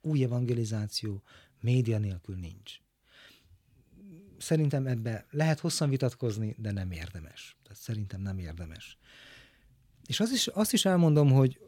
új evangelizáció, média nélkül nincs. Szerintem ebbe lehet hosszan vitatkozni, de nem érdemes. Szerintem nem érdemes. És azt is, azt is, elmondom, hogy